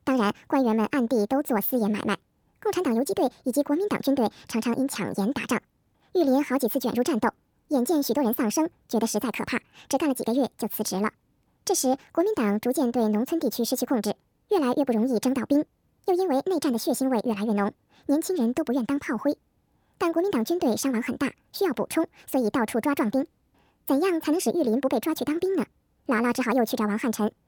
当然，官员们暗地都做私盐买卖。共产党游击队以及国民党军队常常因抢盐打仗。玉林好几次卷入战斗，眼见许多人丧生，觉得实在可怕，只干了几个月就辞职了。这时，国民党逐渐对农村地区失去控制，越来越不容易征到兵，又因为内战的血腥味越来越浓，年轻人都不愿当炮灰。但国民党军队伤亡很大，需要补充，所以到处抓壮丁。怎样才能使玉林不被抓去当兵呢？姥姥只好又去找王汉臣